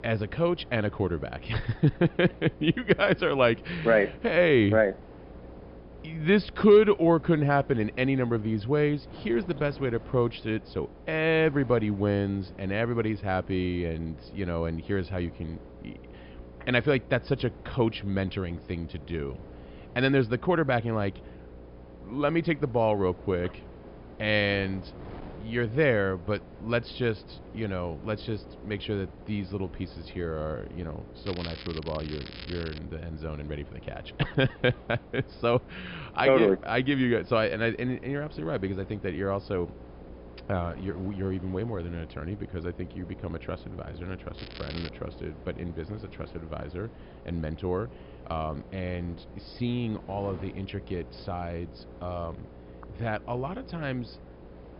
as a coach and a quarterback you guys are like right hey right. this could or couldn't happen in any number of these ways here's the best way to approach it so everybody wins and everybody's happy and you know and here's how you can eat. and i feel like that's such a coach mentoring thing to do and then there's the quarterbacking like let me take the ball real quick and you're there but let's just you know let's just make sure that these little pieces here are you know so when i throw the ball you're you're in the end zone and ready for the catch so totally. I, give, I give you guys so i and and and you're absolutely right because i think that you're also uh, you're you're even way more than an attorney because i think you become a trusted advisor and a trusted friend and a trusted but in business a trusted advisor and mentor um, and seeing all of the intricate sides um, that a lot of times